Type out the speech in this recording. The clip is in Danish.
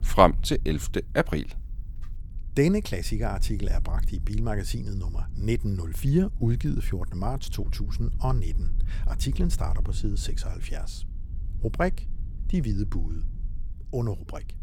frem til 11. april. Denne klassikerartikel er bragt i bilmagasinet nummer 1904, udgivet 14. marts 2019. Artiklen starter på side 76. Rubrik de hvide bude. Under rubrik.